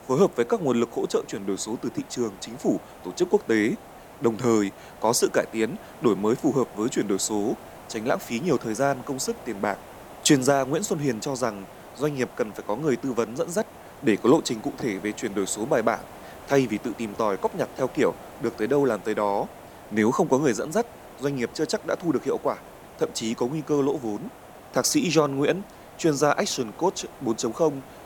phối hợp với các nguồn lực hỗ trợ chuyển đổi số từ thị trường chính phủ tổ chức quốc tế đồng thời có sự cải tiến đổi mới phù hợp với chuyển đổi số tránh lãng phí nhiều thời gian công sức tiền bạc Chuyên gia Nguyễn Xuân Hiền cho rằng, doanh nghiệp cần phải có người tư vấn dẫn dắt để có lộ trình cụ thể về chuyển đổi số bài bản, thay vì tự tìm tòi cắp nhặt theo kiểu được tới đâu làm tới đó. Nếu không có người dẫn dắt, doanh nghiệp chưa chắc đã thu được hiệu quả, thậm chí có nguy cơ lỗ vốn. Thạc sĩ John Nguyễn, chuyên gia Action Coach